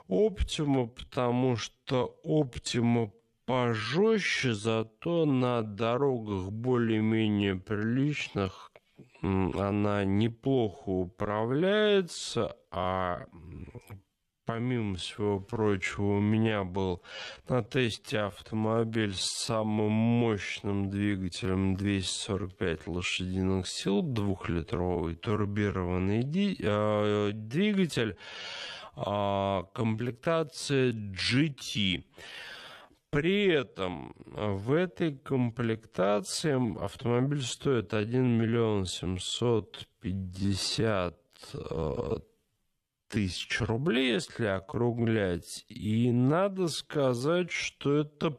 Оптима, потому что Оптима пожестче, зато на дорогах более-менее приличных она неплохо управляется, а Помимо всего прочего, у меня был на тесте автомобиль с самым мощным двигателем 245 лошадиных сил, двухлитровый турбированный двигатель, комплектация GT. При этом в этой комплектации автомобиль стоит 1 миллион 750 тысяч рублей, если округлять. И надо сказать, что это